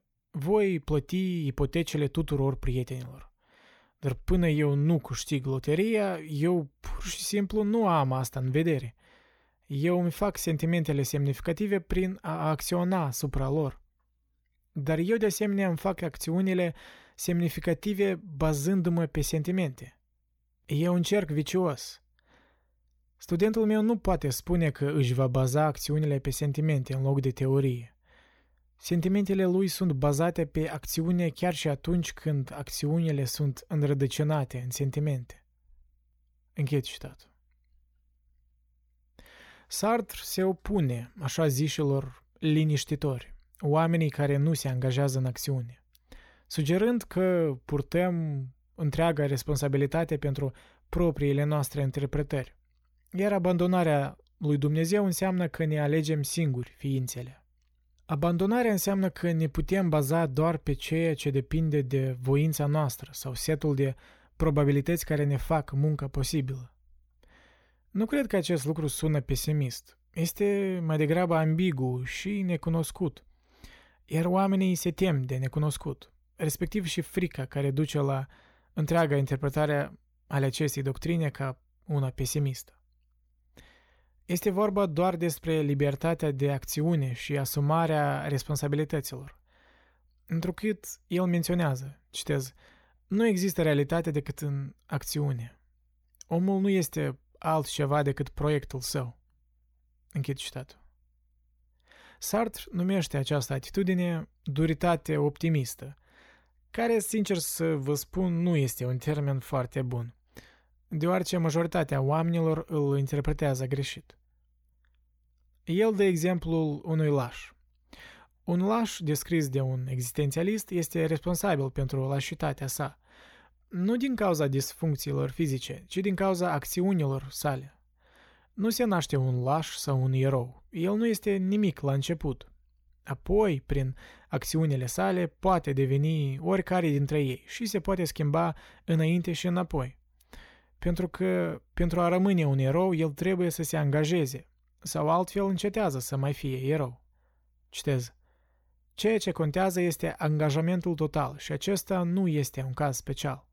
voi plăti ipotecile tuturor prietenilor. Dar până eu nu câștig loteria, eu pur și simplu nu am asta în vedere. Eu îmi fac sentimentele semnificative prin a acționa supra lor. Dar eu de asemenea îmi fac acțiunile semnificative bazându-mă pe sentimente. E un cerc vicios. Studentul meu nu poate spune că își va baza acțiunile pe sentimente în loc de teorie. Sentimentele lui sunt bazate pe acțiune chiar și atunci când acțiunile sunt înrădăcinate în sentimente. Închid citatul. Sartre se opune, așa zișilor, liniștitori. Oamenii care nu se angajează în acțiune, sugerând că purtăm întreaga responsabilitate pentru propriile noastre interpretări. Iar abandonarea lui Dumnezeu înseamnă că ne alegem singuri ființele. Abandonarea înseamnă că ne putem baza doar pe ceea ce depinde de voința noastră sau setul de probabilități care ne fac munca posibilă. Nu cred că acest lucru sună pesimist. Este mai degrabă ambigu și necunoscut iar oamenii se tem de necunoscut, respectiv și frica care duce la întreaga interpretare ale acestei doctrine ca una pesimistă. Este vorba doar despre libertatea de acțiune și asumarea responsabilităților. Întrucât el menționează, citez, nu există realitate decât în acțiune. Omul nu este altceva decât proiectul său. Închid citatul. Sartre numește această atitudine duritate optimistă, care, sincer să vă spun, nu este un termen foarte bun, deoarece majoritatea oamenilor îl interpretează greșit. El dă exemplul unui laș. Un laș descris de un existențialist este responsabil pentru lașitatea sa, nu din cauza disfuncțiilor fizice, ci din cauza acțiunilor sale. Nu se naște un laș sau un erou, el nu este nimic la început. Apoi, prin acțiunile sale, poate deveni oricare dintre ei și se poate schimba înainte și înapoi. Pentru că, pentru a rămâne un erou, el trebuie să se angajeze sau altfel încetează să mai fie erou. Citez. Ceea ce contează este angajamentul total, și acesta nu este un caz special.